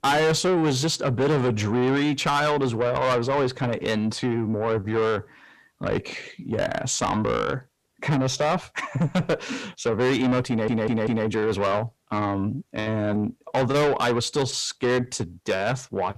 I also was just a bit of a dreary child as well. I was always kind of into more of your, like yeah, somber kind of stuff. so very emo teenager as well um and although i was still scared to death